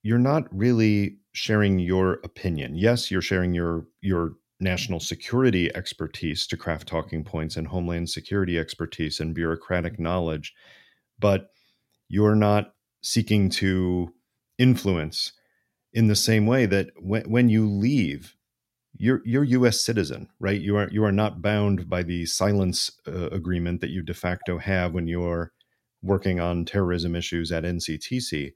you're not really sharing your opinion. Yes, you're sharing your your national security expertise to craft talking points and homeland security expertise and bureaucratic mm-hmm. knowledge, but. You're not seeking to influence in the same way that wh- when you leave, you're a US citizen, right? You are, you are not bound by the silence uh, agreement that you de facto have when you're working on terrorism issues at NCTC.